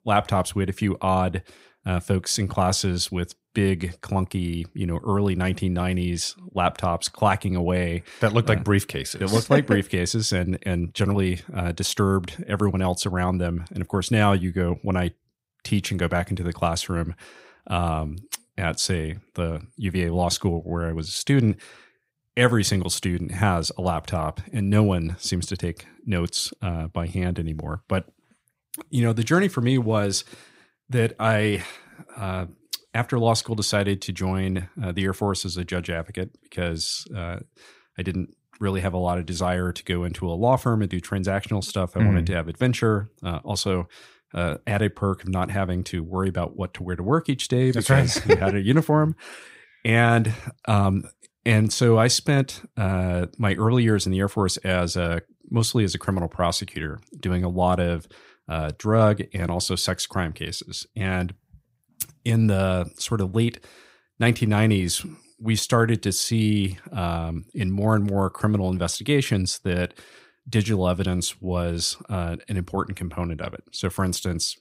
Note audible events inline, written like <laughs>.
laptops. we had a few odd uh, folks in classes with big, clunky, you know, early 1990s laptops clacking away that looked like uh, briefcases. it looked like briefcases and, and generally uh, disturbed everyone else around them. and of course now you go, when i teach and go back into the classroom, um, at say the uva law school where i was a student, every single student has a laptop and no one seems to take notes uh, by hand anymore but you know the journey for me was that i uh, after law school decided to join uh, the air force as a judge advocate because uh, i didn't really have a lot of desire to go into a law firm and do transactional stuff i mm. wanted to have adventure uh, also uh, at a perk of not having to worry about what to wear to work each day That's because we right. <laughs> had a uniform and um, and so I spent uh, my early years in the Air Force as a mostly as a criminal prosecutor, doing a lot of uh, drug and also sex crime cases. And in the sort of late 1990s, we started to see um, in more and more criminal investigations that digital evidence was uh, an important component of it. So, for instance,